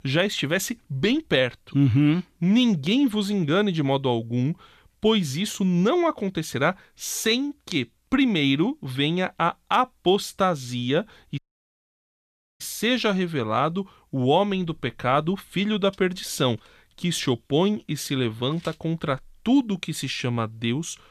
já estivesse bem perto. Uhum. Ninguém vos engane de modo algum, pois isso não acontecerá sem que. Primeiro, venha a apostasia e seja revelado o homem do pecado, filho da perdição, que se opõe e se levanta contra tudo que se chama Deus